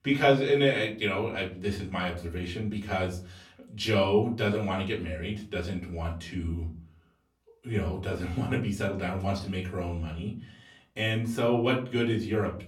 because and uh, you know I, this is my observation because Joe doesn't want to get married, doesn't want to, you know, doesn't want to be settled down, wants to make her own money. And so, what good is Europe